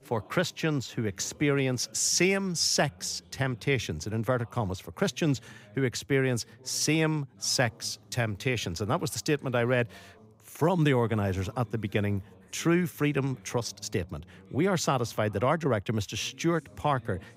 for Christians who experience same-sex temptations. In inverted commas, for Christians who experience same-sex temptations and that was the statement I read from the organisers at the beginning. True Freedom Trust Statement. We are satisfied that our director, Mr Stuart Parker,